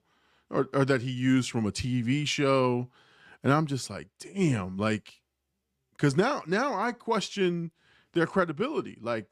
or, or that he used from a tv show and i'm just like damn like because now now i question their credibility like